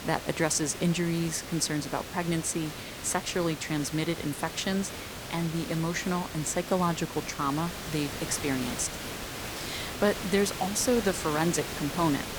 that addresses injuries, concerns about pregnancy, sexually transmitted infections, and the emotional and psychological trauma they've experienced. But there's also the forensic component